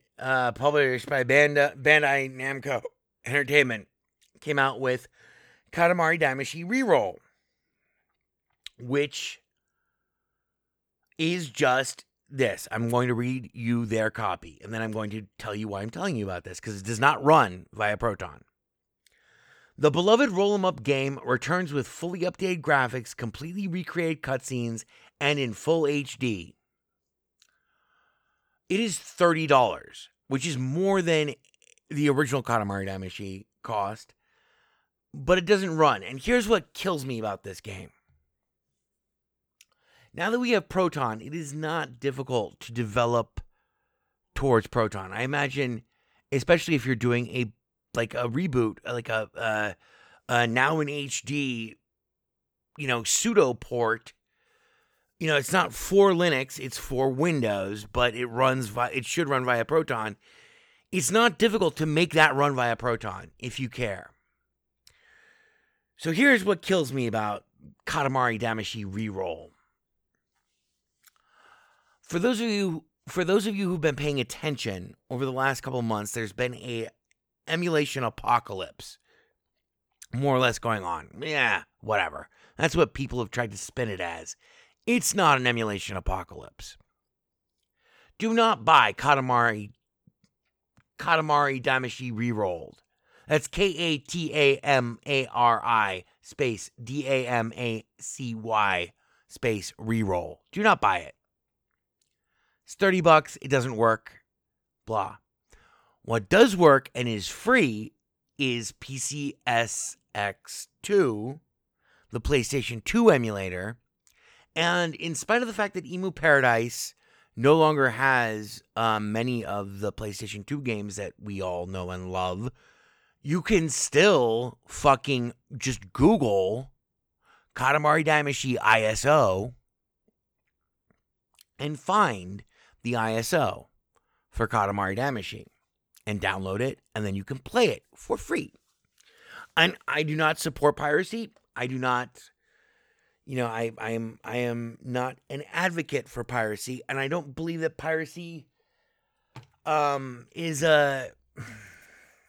uh published by Bandai Namco Entertainment, came out with Katamari Damashii Reroll, which is just this i'm going to read you their copy and then i'm going to tell you why i'm telling you about this because it does not run via proton the beloved roll'em up game returns with fully updated graphics completely recreated cutscenes and in full hd it is $30 which is more than the original katamari damacy cost but it doesn't run and here's what kills me about this game now that we have Proton, it is not difficult to develop towards Proton. I imagine, especially if you're doing a like a reboot, like a, uh, a now in HD, you know, pseudo port. You know, it's not for Linux; it's for Windows, but it runs. Vi- it should run via Proton. It's not difficult to make that run via Proton if you care. So here's what kills me about Katamari Damacy reroll. For those of you for those of you who've been paying attention over the last couple of months there's been a emulation apocalypse more or less going on yeah whatever that's what people have tried to spin it as it's not an emulation apocalypse Do not buy Katamari Katamari Damacy rerolled That's K A T A M A R I space D A M A C Y space reroll Do not buy it thirty bucks, it doesn't work. blah. what does work and is free is pcsx-2, the playstation 2 emulator. and in spite of the fact that emu paradise no longer has uh, many of the playstation 2 games that we all know and love, you can still fucking just google katamari damacy iso and find the ISO for Katamari Damashi and download it, and then you can play it for free. And I do not support piracy. I do not, you know, I, I am I am not an advocate for piracy, and I don't believe that piracy um, is a.